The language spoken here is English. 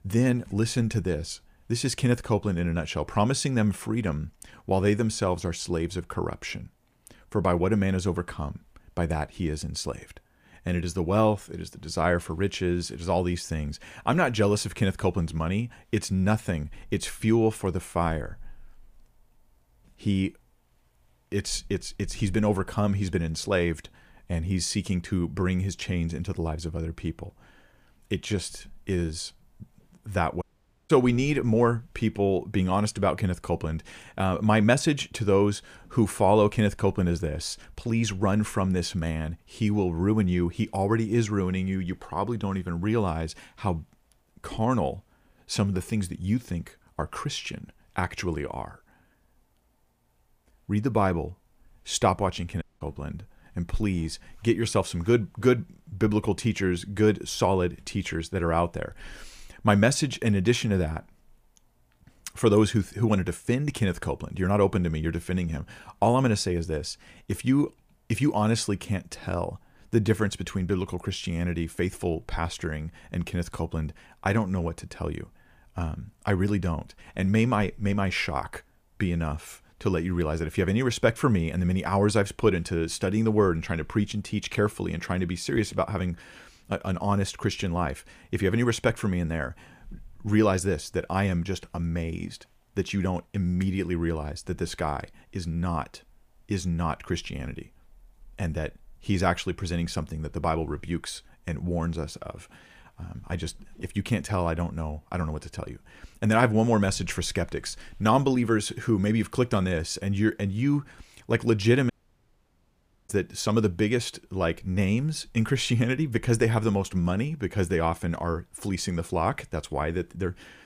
Then listen to this. This is Kenneth Copeland in a nutshell, promising them freedom while they themselves are slaves of corruption. For by what a man is overcome by that he is enslaved. And it is the wealth, it is the desire for riches, it is all these things. I'm not jealous of Kenneth Copeland's money. It's nothing. It's fuel for the fire. He it's, it's, it's, he's been overcome, he's been enslaved. And he's seeking to bring his chains into the lives of other people. It just is that way. so we need more people being honest about Kenneth Copeland. Uh, my message to those who follow Kenneth Copeland is this please run from this man. He will ruin you. He already is ruining you. You probably don't even realize how carnal some of the things that you think are Christian actually are. Read the Bible, stop watching Kenneth Copeland. And please get yourself some good, good biblical teachers, good, solid teachers that are out there. My message, in addition to that, for those who, who want to defend Kenneth Copeland, you're not open to me. You're defending him. All I'm going to say is this. If you, if you honestly can't tell the difference between biblical Christianity, faithful pastoring and Kenneth Copeland, I don't know what to tell you. Um, I really don't. And may my, may my shock be enough to let you realize that if you have any respect for me and the many hours i've put into studying the word and trying to preach and teach carefully and trying to be serious about having a, an honest christian life if you have any respect for me in there realize this that i am just amazed that you don't immediately realize that this guy is not is not christianity and that he's actually presenting something that the bible rebukes and warns us of um, I just—if you can't tell—I don't know—I don't know what to tell you. And then I have one more message for skeptics, non-believers who maybe you've clicked on this and you're—and you, like, legitimately, realize that some of the biggest like names in Christianity because they have the most money, because they often are fleecing the flock. That's why that they're